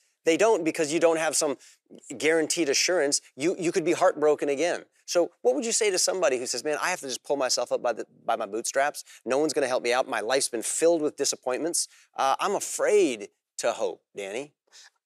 they don't because you don't have some guaranteed assurance you you could be heartbroken again. So, what would you say to somebody who says, Man, I have to just pull myself up by the by my bootstraps? No one's gonna help me out. My life's been filled with disappointments. Uh, I'm afraid to hope, Danny.